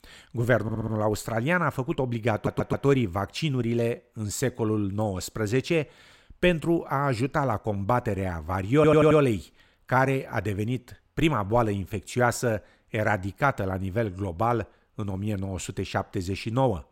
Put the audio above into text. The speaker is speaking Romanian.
Guvernul australian a făcut obligatorii vaccinurile în secolul XIX pentru a ajuta la combaterea variolei, care a devenit prima boală infecțioasă eradicată la nivel global în 1979.